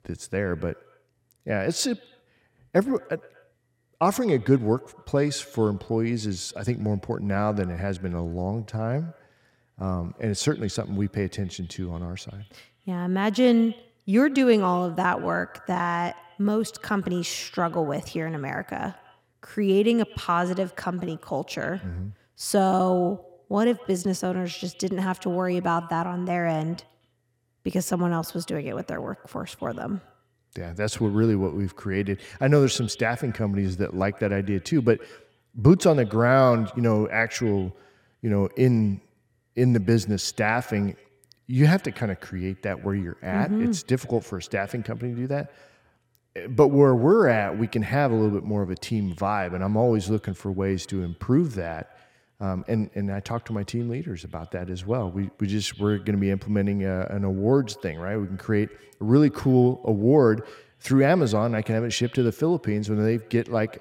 that's there. But yeah, it's a, every uh, offering a good workplace for employees is, I think, more important now than it has been in a long time. Um, and it's certainly something we pay attention to on our side. Yeah, imagine you're doing all of that work that most companies struggle with here in america creating a positive company culture mm-hmm. so what if business owners just didn't have to worry about that on their end because someone else was doing it with their workforce for them yeah that's what really what we've created i know there's some staffing companies that like that idea too but boots on the ground you know actual you know in in the business staffing you have to kind of create that where you're at mm-hmm. it's difficult for a staffing company to do that but where we're at, we can have a little bit more of a team vibe, and I'm always looking for ways to improve that. Um, and and I talk to my team leaders about that as well. We, we just we're going to be implementing a, an awards thing, right? We can create a really cool award through Amazon. I can have it shipped to the Philippines when they get like